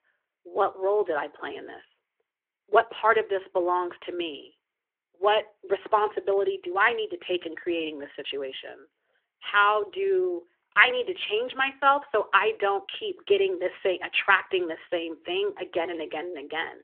what role did I play in this? What part of this belongs to me? What responsibility do I need to take in creating this situation? How do I need to change myself so I don't keep getting this same, attracting the same thing again and again and again?